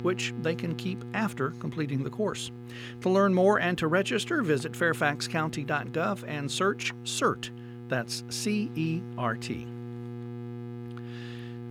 which they can keep after completing the course. To learn more and to register, visit fairfaxcounty.gov and search CERT. That's C E R T.